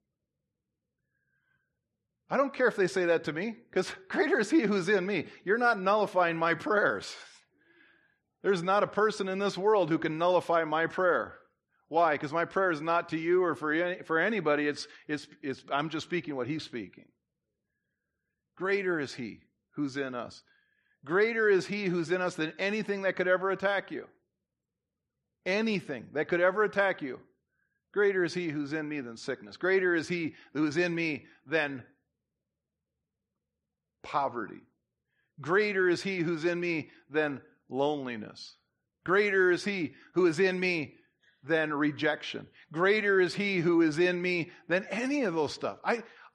I don't care if they say that to me, because greater is He who's in me. You're not nullifying my prayers. There's not a person in this world who can nullify my prayer. Why? Because my prayer is not to you or for any, for anybody. It's, it's it's I'm just speaking what He's speaking. Greater is He who's in us. Greater is he who's in us than anything that could ever attack you. Anything that could ever attack you. Greater is he who's in me than sickness. Greater is he who is in me than poverty. Greater is he who's in me than loneliness. Greater is he who is in me than rejection. Greater is he who is in me than any of those stuff. I,